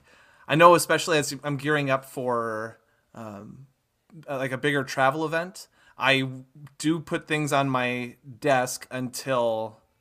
I know especially as I'm gearing up for um, like a bigger travel event. I do put things on my desk until